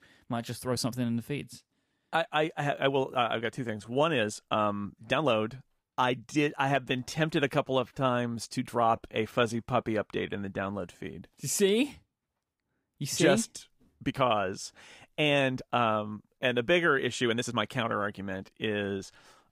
might just throw something in the feeds. I I, I will. Uh, I've got two things. One is um download. I did. I have been tempted a couple of times to drop a fuzzy puppy update in the download feed. You see, you see, just because, and um and a bigger issue, and this is my counter argument, is